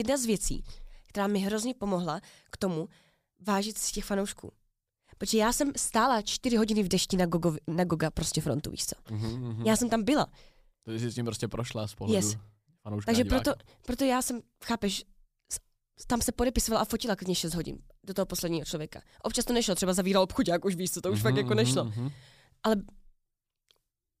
z věcí, která mi hrozně pomohla k tomu vážit si těch fanoušků. Protože já jsem stála čtyři hodiny v dešti na Goga, na Goga prostě frontují se. Já jsem tam byla. To jsi s tím prostě prošla spolu. Jas. Yes. Takže a proto, proto já jsem, chápeš, tam se podepisovala a fotila k dnešní 6 hodin do toho posledního člověka. Občas to nešlo, třeba zavíral obchod, jak už víš, co, to uhum, už fakt jako nešlo. Uhum, uhum. Ale